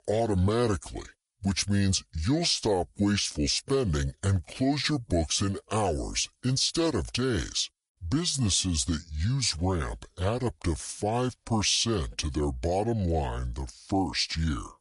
automatically, which means you'll stop wasteful spending and close your books in hours instead of days. Businesses that use RAMP add up to 5% to their bottom line the first year.